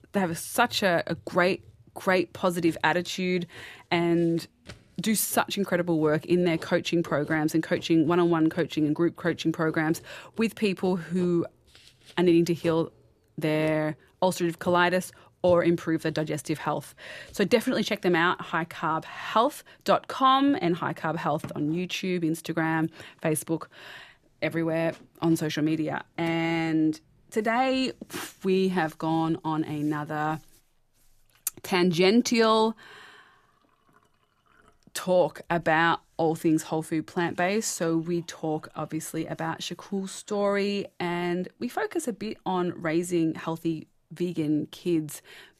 they have a, such a, a great, great positive attitude and do such incredible work in their coaching programs and coaching, one-on-one coaching and group coaching programs with people who are needing to heal their ulcerative colitis or improve their digestive health. So definitely check them out, highcarbhealth.com and high Carb health on YouTube, Instagram, Facebook. Everywhere on social media. And today we have gone on another tangential talk about all things whole food plant based. So we talk obviously about Shakul's story and we focus a bit on raising healthy vegan kids